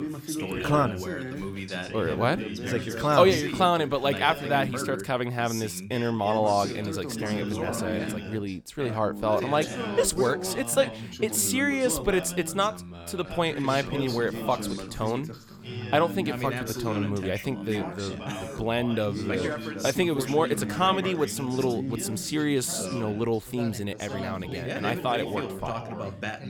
you you're know, clowning, or what? He's like, you're clowning. Oh yeah, you're clowning. But like after that, he starts having having this inner monologue, and he's like staring at Vanessa, and it's like really, it's really heartfelt. And I'm like, this works. It's like it's serious, but it's it's not to the point, in my opinion, where it fucks with the tone. Mm-hmm. i don't think it fucked with the tone of the movie i think the the the blend of the i think it was more it's a comedy with some little with some serious you know little themes in it every now and again and i thought it worked fine